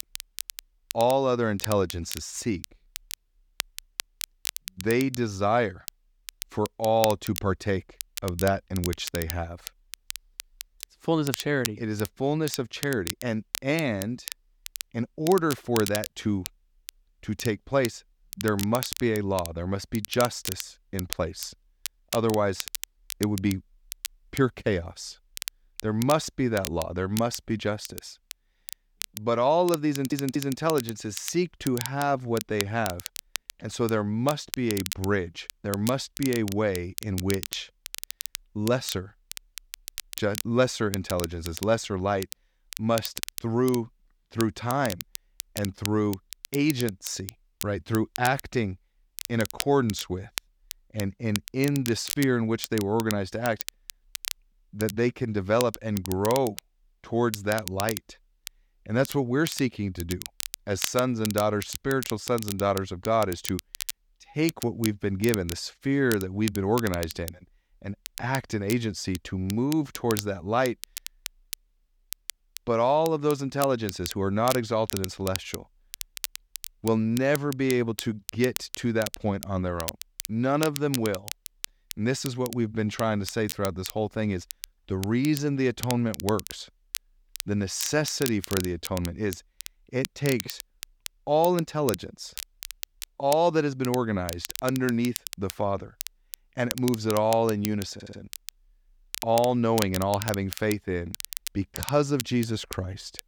all other intelligences seek they desire for all to partake of that in which they have it's a fullness of charity it is a fullness of charity and and in order for that to to take place, there must be a law. There must be justice in place; otherwise, it would be pure chaos. There must be that law. There must be justice. But all of these intelligences seek to have what they have, and so there must be a bridge. There must be a way in which lesser, ju- lesser intelligences, lesser light, must through through time and through agency. Right through acting in accordance with and, and in the sphere in which they were organized to act, that they can develop and grow towards that light. And that's what we're seeking to do as sons and daughters, spiritual sons and daughters of God, is to take what we've been given, the sphere that we've been organized in, and, and act in agency to move towards that light. But all of those intelligences who are not exalted and celestial will never be able to get to that point on their own none of them will and this is what we've been trying to say throughout this whole thing is the reason the atonement works the necessity for the atonement is it takes all intelligence all that has been organized underneath the father and it moves it all in unison all knowing and all having faith in because of Jesus Christ